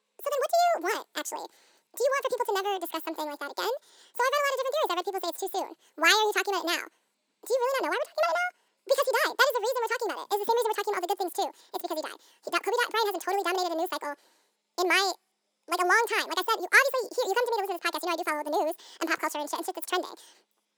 so then what do you want? Actually, do you want for people to never discuss something like that again? So I've read a lot of different theories. I've read people say it's too soon. Why are you talking about it now? Do you really not know why we're talking about it now? Because he died. That is the reason we're talking about it. it is the same reason we're talking about all the good things too. It's because he died. He do- Kobe die- Bryant hasn't totally dominated a news cycle in my, like a long time. Like I said, you obviously here you come to me to listen to this podcast, you know, I do follow the news and pop culture and shit and shit that's trending.